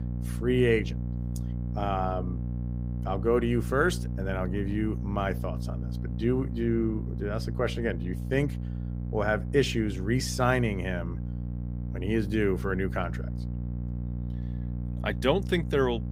Free agent, um, I'll go to you first and then I'll give you my thoughts on this. But do you That's the question again? Do you think we'll have issues re signing him when he is due for a new contract? I don't think there will.